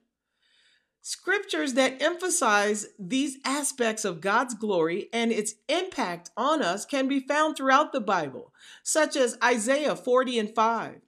Scriptures that emphasize these aspects of God's glory and its impact on us can be found throughout the Bible, such as Isaiah 40 and 5.